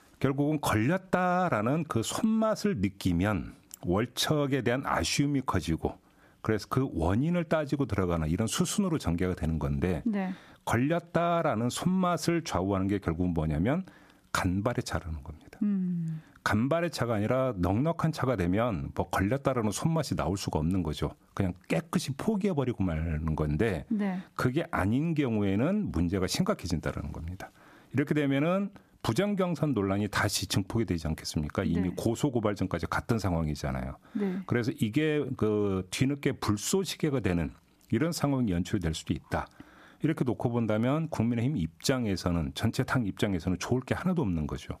결국은 걸렸다라는 그 손맛을 느끼면 월척에 대한 아쉬움이 커지고 그래서 그 원인을 따지고 들어가는 이런 수순으로 전개가 되는 건데 네. 걸렸다라는 손맛을 좌우하는 게 결국은 뭐냐면 간발에 자르는 거예요. 음. 간발의 차가 아니라 넉넉한 차가 되면 뭐 걸렸다라는 손맛이 나올 수가 없는 거죠. 그냥 깨끗이 포기해 버리고 말는 건데 네. 그게 아닌 경우에는 문제가 심각해진다는 겁니다. 이렇게 되면은 부정경선 논란이 다시 증폭이 되지 않겠습니까? 이미 네. 고소 고발 전까지 같은 상황이잖아요. 네. 그래서 이게 그 뒤늦게 불쏘시계가 되는 이런 상황이 연출될 수도 있다. 이렇게 놓고 본다면 국민의힘 입장에서는 전체 당 입장에서는 좋을 게 하나도 없는 거죠.